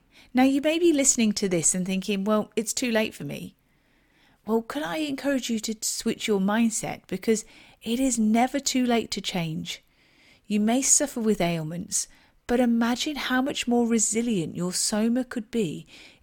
Now, you may be listening to this and thinking, well, it's too late for me. Well, can I encourage you to switch your mindset? Because it is never too late to change you may suffer with ailments but imagine how much more resilient your soma could be